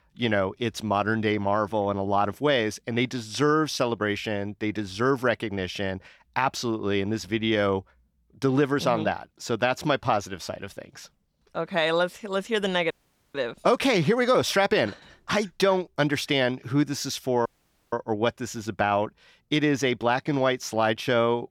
you know its modern day marvel in a lot of ways, and they deserve celebration. They deserve recognition, absolutely. And this video delivers mm-hmm. on that. So that's my positive side of things. Okay, let's let's hear the negative. Okay, here we go. Strap in. I don't understand who this is for or what this is about. It is a black and white slideshow